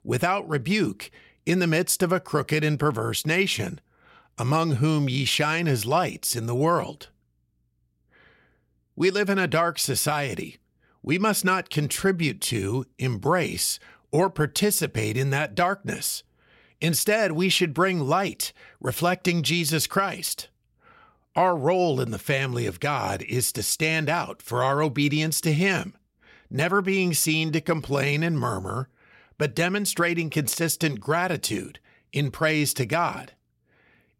without rebuke, in the midst of a crooked and perverse nation, among whom ye shine as lights in the world. We live in a dark society. We must not contribute to, embrace, or participate in that darkness, Instead, we should bring light reflecting Jesus Christ. Our role in the family of God is to stand out for our obedience to Him, never being seen to complain and murmur, but demonstrating consistent gratitude in praise to God.